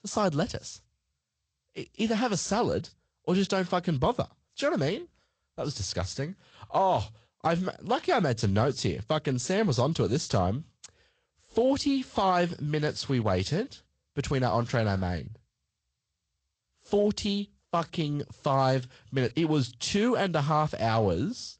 a side lettuce e- either have a salad or just don't fucking bother do you know what i mean that was disgusting. Oh, I've lucky I made some notes here. Fucking Sam was onto it this time. Forty-five minutes we waited between our entree and our main. Forty fucking five minutes. It was two and a half hours